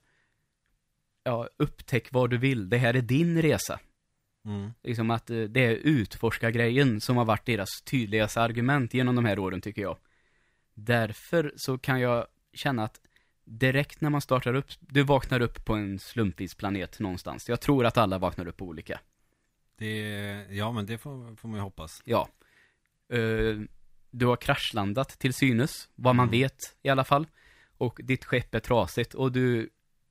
Ja, upptäck vad du vill, det här är din resa. Mm. Liksom att det är grejen som har varit deras tydligaste argument genom de här åren tycker jag. Därför så kan jag känna att direkt när man startar upp, du vaknar upp på en slumpvis planet någonstans. Jag tror att alla vaknar upp på olika. Det, är, ja men det får, får man ju hoppas. Ja. Uh, du har kraschlandat till synes, vad man mm. vet i alla fall. Och ditt skepp är trasigt och du